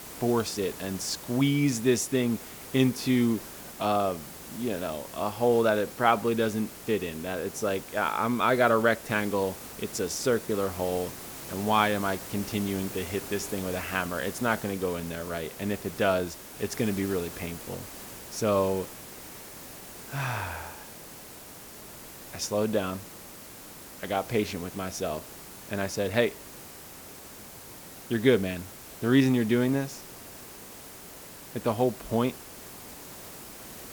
force it and squeeze this thing into uh you know a hole that it probably doesn't fit in that it's like i'm i got a rectangle it's a circular hole and why am i continuing to hit this thing with a hammer it's not going to go in there right and if it does it's going to be really painful so i slowed down i got patient with myself and i said hey you're good man the reason you're doing this like the whole point